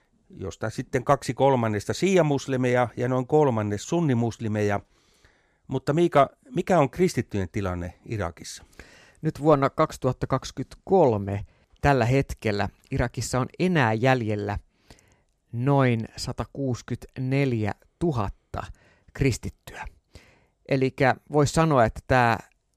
josta sitten kaksi kolmannesta muslimeja ja noin kolmannes sunnimuslimeja. Mutta Miika, mikä on kristittyjen tilanne Irakissa? Nyt vuonna 2023 tällä hetkellä Irakissa on enää jäljellä noin 164 000 kristittyä. Eli voisi sanoa, että tämä